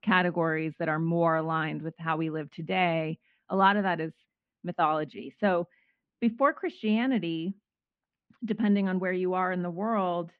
categories that are more aligned with how we live today, a lot of that is mythology. So before Christianity, depending on where you are in the world